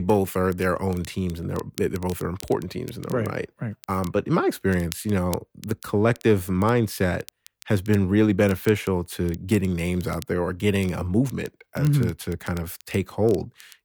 both are their own teams, and they're, they're both are important teams in their right. own right right um but in my experience, you know the collective mindset has been really beneficial to getting names out there or getting a movement uh, mm-hmm. to to kind of take hold